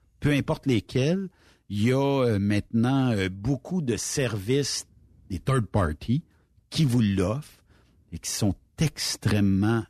peu importe lesquels, il y a euh, maintenant euh, beaucoup de services des third parties qui vous l'offrent et qui sont extrêmement